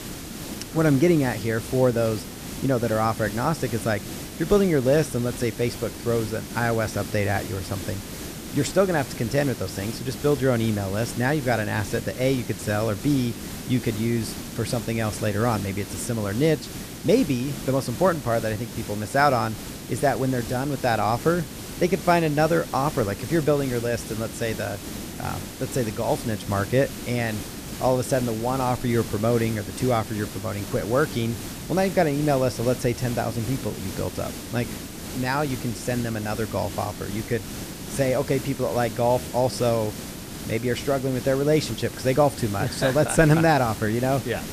what I'm getting at here for those you know that are offer agnostic is like if you're building your list, and let's say Facebook throws an iOS update at you or something, you're still gonna have to contend with those things. So just build your own email list. Now you've got an asset that A you could sell or B you could use for something else later on. Maybe it's a similar niche. Maybe the most important part that I think people miss out on is that when they're done with that offer, they could find another offer. Like if you're building your list, and let's say the um, let's say the golf niche market and all of a sudden, the one offer you're promoting or the two offers you're promoting quit working. Well, now you've got an email list of, let's say, 10,000 people that you've built up. Like now you can send them another golf offer. You could say, okay, people that like golf also maybe are struggling with their relationship because they golf too much. So let's send them that offer, you know? Yeah.